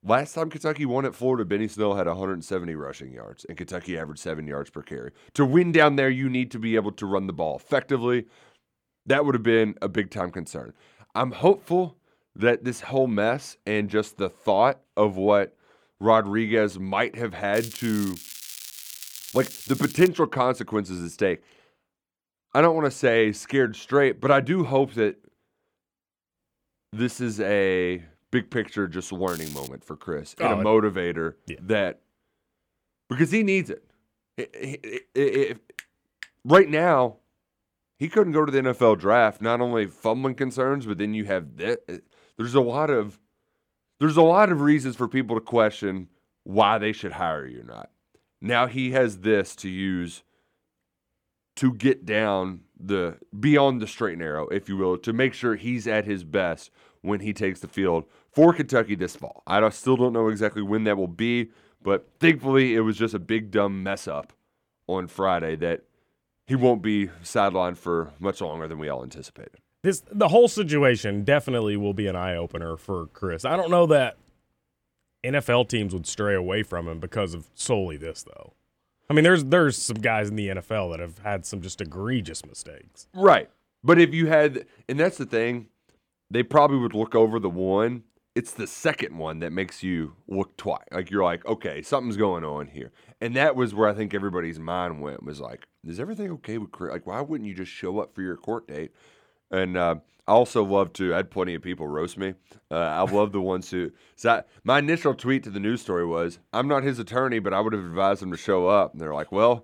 Last time Kentucky won at Florida, Benny Snell had 170 rushing yards, and Kentucky averaged seven yards per carry. To win down there, you need to be able to run the ball effectively. That would have been a big time concern. I'm hopeful that this whole mess and just the thought of what Rodriguez might have had to, like the potential consequences at stake. I don't want to say scared straight, but I do hope that this is a big picture just warning moment for chris and oh, a motivator yeah. that because he needs it if, if, right now he couldn't go to the nfl draft not only fumbling concerns but then you have that, there's a lot of there's a lot of reasons for people to question why they should hire you or not now he has this to use to get down the beyond the straight and narrow if you will to make sure he's at his best when he takes the field for Kentucky this fall. I still don't know exactly when that will be, but thankfully it was just a big dumb mess up on Friday that he won't be sidelined for much longer than we all anticipated. This the whole situation definitely will be an eye opener for Chris. I don't know that NFL teams would stray away from him because of solely this though. I mean there's there's some guys in the NFL that have had some just egregious mistakes. Right. But if you had and that's the thing, they probably would look over the one it's the second one that makes you look twice like you're like okay something's going on here and that was where i think everybody's mind went was like is everything okay with Chris? like why wouldn't you just show up for your court date and uh, i also love to i had plenty of people roast me uh, i love the ones who so I, my initial tweet to the news story was i'm not his attorney but i would have advised him to show up and they're like well